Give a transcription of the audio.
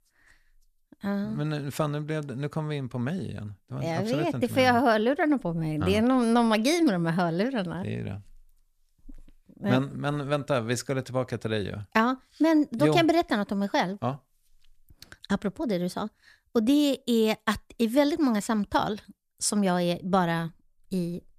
Uh-huh. Men nu, fan, nu, blev, nu kom vi in på mig igen. Var jag vet, det är för jag har hörlurarna på mig. Uh-huh. Det är någon, någon magi med de här hörlurarna. Det är det. Men. Men, men vänta, vi ska tillbaka till dig Ja, uh-huh. men då kan jag berätta något om mig själv. Uh-huh. Apropå det du sa. Och det är att i väldigt många samtal som jag är bara i